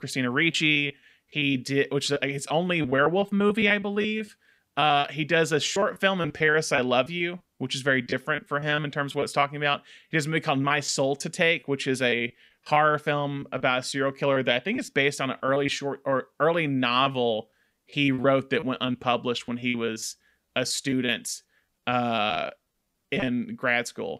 Ricci. He did which is his only werewolf movie, I believe. Uh, he does a short film in Paris, I Love You, which is very different for him in terms of what it's talking about. He does a movie called My Soul to Take, which is a horror film about a serial killer that I think is based on an early short or early novel he wrote that went unpublished when he was a student. Uh in grad school,